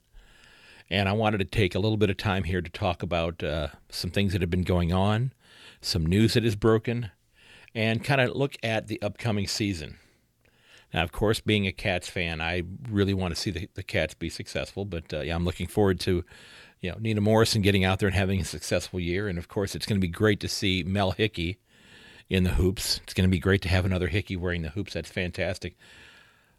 And I wanted to take a little bit of time here to talk about uh, some things that have been going on, some news that is broken, and kind of look at the upcoming season. Now, of course, being a Cats fan, I really want to see the, the Cats be successful. But uh, yeah, I'm looking forward to, you know, Nina Morrison getting out there and having a successful year. And of course, it's going to be great to see Mel Hickey in the hoops. It's going to be great to have another Hickey wearing the hoops. That's fantastic.